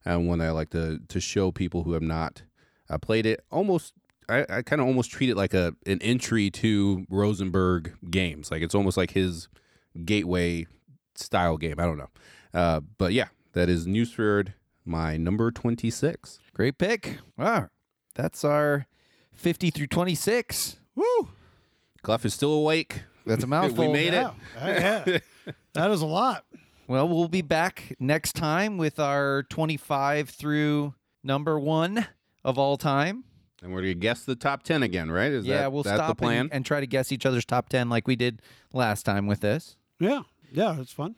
And one I like to to show people who have not, I uh, played it almost. I, I kind of almost treat it like a an entry to Rosenberg games. Like it's almost like his gateway style game. I don't know, uh, but yeah, that is Newsford, my number twenty six. Great pick. Wow. that's our fifty through twenty six. Woo, Clef is still awake. That's a mouthful. we made yeah. it. Yeah. that is a lot. Well, we'll be back next time with our 25 through number one of all time. And we're going to guess the top 10 again, right? Is Yeah, that, we'll that stop the plan? And, and try to guess each other's top 10 like we did last time with this. Yeah, yeah, that's fun.